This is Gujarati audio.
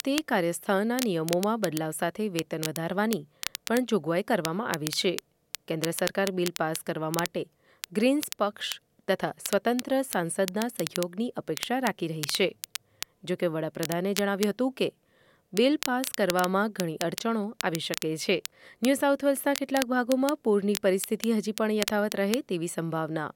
કાર્યસ્થળના નિયમોમાં બદલાવ સાથે વેતન વધારવાની પણ જોગવાઈ કરવામાં આવી છે કેન્દ્ર સરકાર બિલ પાસ કરવા માટે ગ્રીન્સ પક્ષ તથા સ્વતંત્ર સાંસદના સહયોગની અપેક્ષા રાખી રહી છે જો કે વડાપ્રધાને જણાવ્યું હતું કે બિલ પાસ કરવામાં ઘણી અડચણો આવી શકે છે ન્યૂ સાઉથવેલ્સના કેટલાક ભાગોમાં પૂરની પરિસ્થિતિ હજી પણ યથાવત રહે તેવી સંભાવના